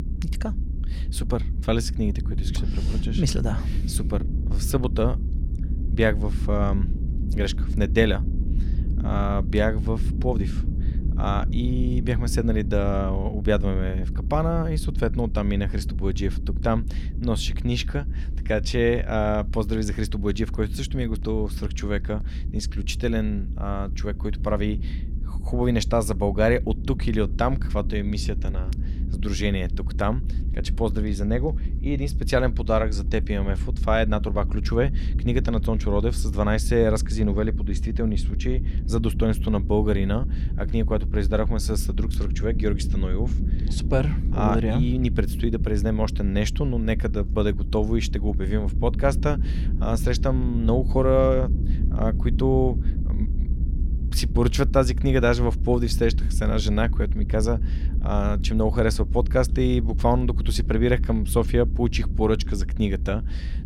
и така. Супер, това ли са книгите, които искаш да препоръчаш? Мисля да. Супер, в събота бях в, грешка, в неделя, бях в Пловдив. А, и бяхме седнали да обядваме в Капана и съответно там мина Христо Бладжиев тук там носеше книжка така че а, поздрави за Христо Боджиев, който също ми е в свръх човека изключителен човек, който прави хубави неща за България от тук или от там, каквато е мисията на Сдружение тук там. Така че поздрави за него. И един специален подарък за теб имаме Това е една турба ключове. Книгата на Цончо Родев с 12 разкази и новели по действителни случаи за достоинство на българина. А книга, която произдадохме с друг свърх човек, Георги Станойов. Супер, а, и ни предстои да произнем още нещо, но нека да бъде готово и ще го обявим в подкаста. А, срещам много хора, а, които си поръчват тази книга, даже в поводи срещах с една жена, която ми каза, а, че много харесва подкаста и буквално докато си пребирах към София, получих поръчка за книгата.